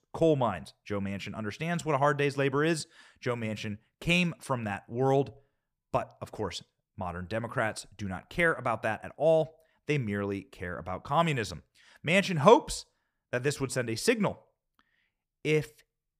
coal mines. Joe Manchin understands what a hard day's labor is. Joe Manchin came from that world, but of course, Modern Democrats do not care about that at all. They merely care about communism. Manchin hopes that this would send a signal. If